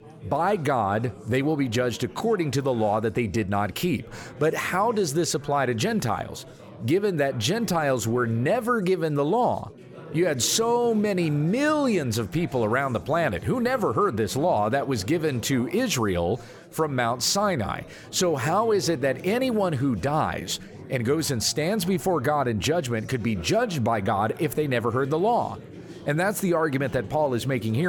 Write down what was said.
by God, they will be judged according to the law that they did not keep. But how does this apply to Gentiles? Given that Gentiles were never given the law, you had so many millions of people around the planet who never heard this law that was given to Israel from Mount Sinai. So, how is it that anyone who dies and goes and stands before God in judgment could be judged by God if they never heard the law? And that's the argument that Paul is making